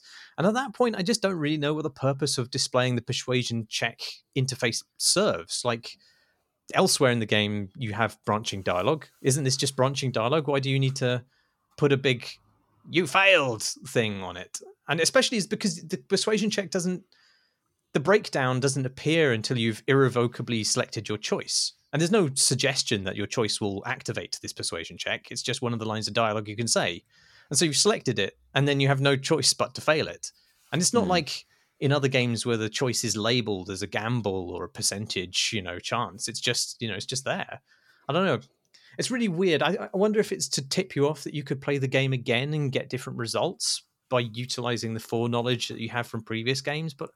and at that point I just don't really know what the purpose of displaying the persuasion check interface serves like, Elsewhere in the game, you have branching dialogue. Isn't this just branching dialogue? Why do you need to put a big, you failed thing on it? And especially is because the persuasion check doesn't, the breakdown doesn't appear until you've irrevocably selected your choice. And there's no suggestion that your choice will activate this persuasion check. It's just one of the lines of dialogue you can say. And so you've selected it, and then you have no choice but to fail it. And it's not mm. like, in other games, where the choice is labelled as a gamble or a percentage, you know, chance, it's just, you know, it's just there. I don't know. It's really weird. I, I wonder if it's to tip you off that you could play the game again and get different results by utilising the foreknowledge that you have from previous games. But